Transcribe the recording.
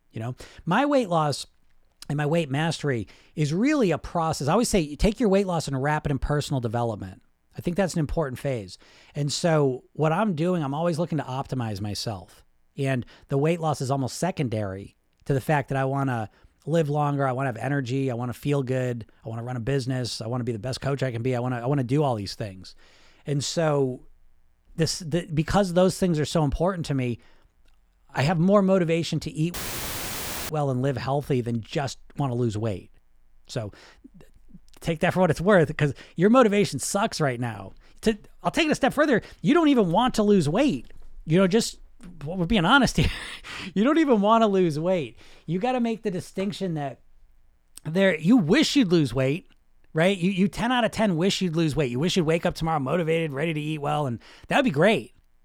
you know my weight loss and my weight mastery is really a process i always say take your weight loss and a rapid and personal development i think that's an important phase and so what i'm doing i'm always looking to optimize myself and the weight loss is almost secondary to the fact that i want to Live longer. I want to have energy. I want to feel good. I want to run a business. I want to be the best coach I can be. I want to. I want to do all these things, and so this the, because those things are so important to me, I have more motivation to eat well and live healthy than just want to lose weight. So take that for what it's worth, because your motivation sucks right now. To I'll take it a step further. You don't even want to lose weight. You know, just we're well, being honest here. you don't even want to lose weight. You got to make the distinction that. There you wish you'd lose weight, right? You you ten out of ten wish you'd lose weight. You wish you'd wake up tomorrow motivated, ready to eat well, and that would be great.